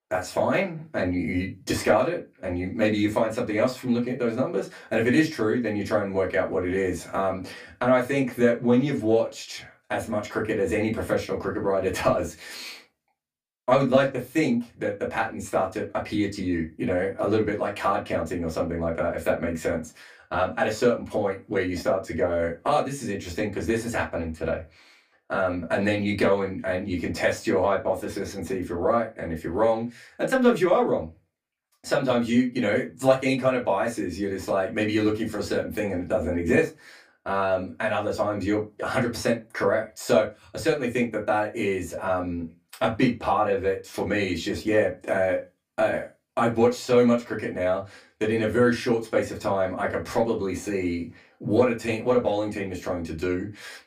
that's fine. And you, you discard it. And you, maybe you find something else from looking at those numbers. And if it is true, then you try and work out what it is. Um, and I think that when you've watched as much cricket as any professional cricket writer does, I would like to think that the patterns start to appear to you, you know, a little bit like card counting or something like that, if that makes sense. Um, at a certain point where you start to go, oh, this is interesting because this is happening today. Um, and then you go in and you can test your hypothesis and see if you're right and if you're wrong. And sometimes you are wrong. Sometimes you, you know, like any kind of biases, you're just like, maybe you're looking for a certain thing and it doesn't exist. Um, and other times you're 100% correct. So I certainly think that that is um, a big part of it for me. It's just, yeah, uh, I've watched so much cricket now that in a very short space of time, I can probably see what a team, what a bowling team is trying to do.